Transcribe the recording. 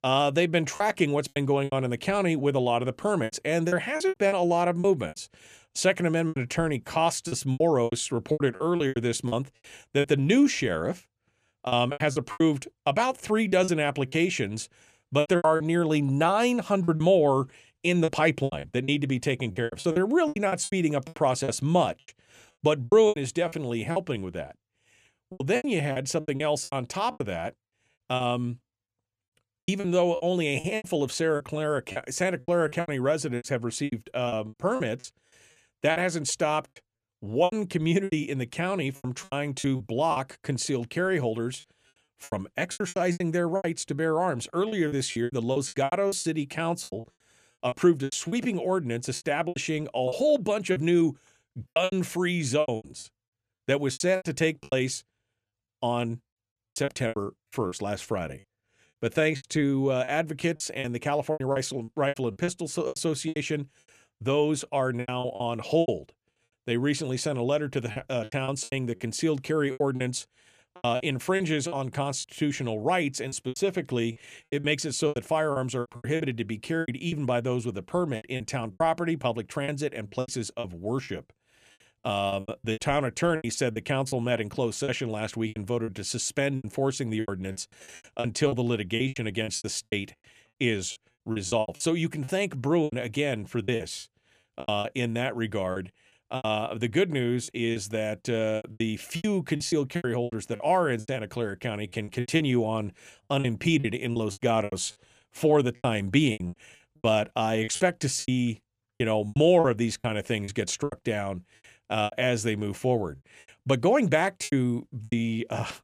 Uh, they've been tracking what's been going on in the county with a lot of the permits, and there hasn't been a lot of movements. Second Amendment Attorney Costas Moros reported earlier this month that the new sheriff um, has approved about three dozen applications, but there are nearly 900 more in the pipeline that need to be taken care of. So they're really not speeding up the process much, but Bruin is definitely helping with that. Well, then you had something else on top of that. Um, even though only a handful of Santa Clara County residents have received uh, permits, that hasn't stopped one community in the county from trying to block concealed carry holders from exercising their rights to bear arms. Earlier this year, the Los Gatos City Council approved a sweeping ordinance establishing a whole bunch of new gun free zones that was set to take place on September 1st, last Friday. But thanks to uh, advocates and the California Rifle, Rifle and Pistol so- Association, those are now on hold. They recently sent a letter to the uh, town saying the concealed carry ordinance uh, infringes on constitutional rights, and specifically, it makes it so that firearms are prohibited to be carried even by those with a permit in town property, public transit, and places of worship. Um, the town attorney said the council met in closed session last week and voted to suspend enforcing the ordinance until the litigation against the state is resolved. So you can thank Bruin again for this. Uh, in that regard, uh, the good news is that uh, the few concealed carry holders that are in Santa Clara County can continue on unimpeded in Los Gatos for the time being. But I expect to see you know more of these kind of things get struck down. Uh, as they move forward, but going back to the uh,